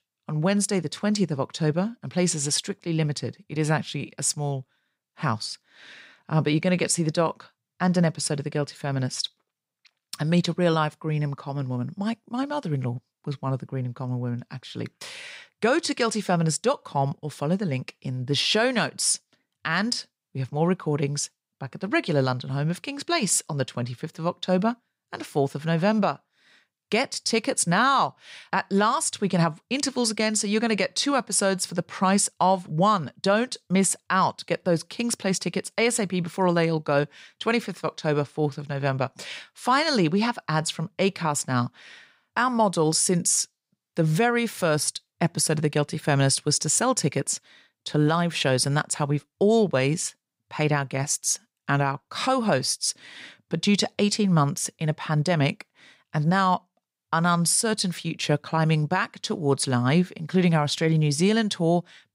on Wednesday, the 20th of October, and places are strictly limited. It is actually a small house. Uh, but you're going to get to see the doc and an episode of The Guilty Feminist and meet a real life Greenham Common woman. My, my mother in law was one of the Greenham Common women, actually. Go to guiltyfeminist.com or follow the link in the show notes. And we have more recordings. Back at the regular London home of King's Place on the 25th of October and 4th of November. Get tickets now. At last, we can have intervals again, so you're going to get two episodes for the price of one. Don't miss out. Get those Kings Place tickets, ASAP before all they all go, 25th of October, 4th of November. Finally, we have ads from ACAST now. Our model since the very first episode of The Guilty Feminist was to sell tickets to live shows, and that's how we've always paid our guests. And our co hosts. But due to 18 months in a pandemic and now an uncertain future climbing back towards live, including our Australia New Zealand tour